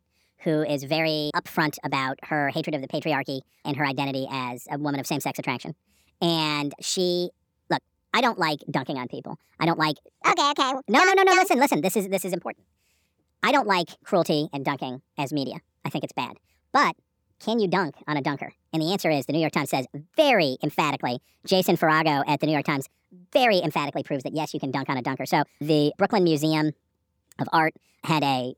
who is very upfront about her hatred of the patriarchy and her identity as a woman of same-sex attraction. And she look, I don't like dunking on people. I don't like Okay, uh, okay. Well, no, dunk, no, no, no, no, listen, listen. This is this is important. I don't like cruelty and dunking as media. I think it's bad but can you dunk on a dunker? and the answer is the new york times says very emphatically. jason farrago at the new york times very emphatically proves that yes, you can dunk on a dunker. so the brooklyn museum of art had a